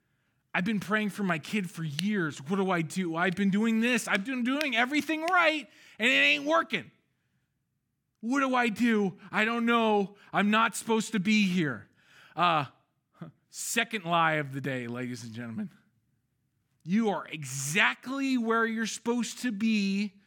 I've been praying for my kid for years. What do I do? I've been doing this, I've been doing everything right, and it ain't working. What do I do? I don't know. I'm not supposed to be here. Uh, second lie of the day, ladies and gentlemen. You are exactly where you're supposed to be